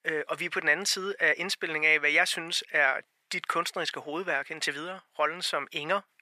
ø, og vi er på den anden side af indspilning af, hvad jeg synes er dit kunstneriske hovedværk indtil videre. Rollen som Inger